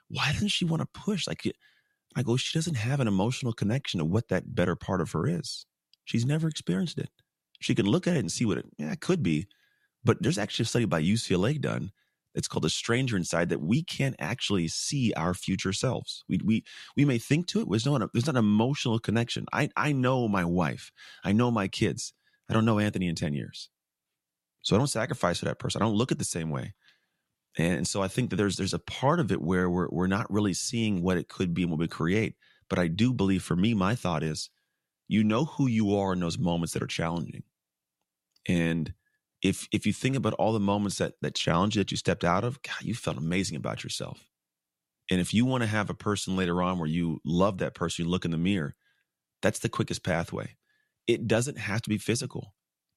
"Why doesn't she want to push?" Like I go, "She doesn't have an emotional connection to what that better part of her is. She's never experienced it. She can look at it and see what it yeah it could be, but there's actually a study by UCLA done." It's called a stranger inside that we can't actually see our future selves. We we, we may think to it, there's no there's not, a, there's not an emotional connection. I I know my wife, I know my kids, I don't know Anthony in ten years, so I don't sacrifice for that person. I don't look at the same way, and so I think that there's there's a part of it where we're we're not really seeing what it could be and what we create. But I do believe for me, my thought is, you know who you are in those moments that are challenging, and. If, if you think about all the moments that, that challenge you that you stepped out of god you felt amazing about yourself and if you want to have a person later on where you love that person you look in the mirror that's the quickest pathway it doesn't have to be physical